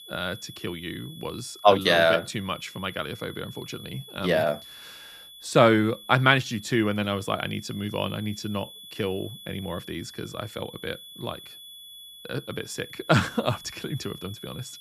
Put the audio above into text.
to kill you was oh, a yeah. little bit too much for my galliophobia, unfortunately. Um, yeah. So I managed to do two, and then I was like, I need to move on. I need to not kill any more of these because I felt a bit like. A bit sick after killing two of them, to be honest.